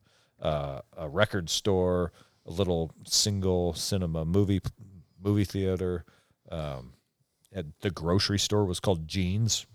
uh, a record store, a little single cinema movie movie theater. Um, and The grocery store was called Jeans